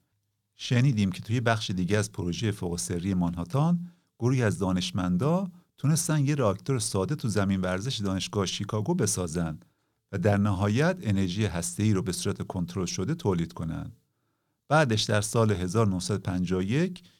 شنیدیم که توی بخش دیگه از پروژه فوق سری مانهاتان گروهی از دانشمندا تونستن یه راکتور ساده تو زمین ورزش دانشگاه شیکاگو بسازن و در نهایت انرژی هستی رو به صورت کنترل شده تولید کنند. بعدش در سال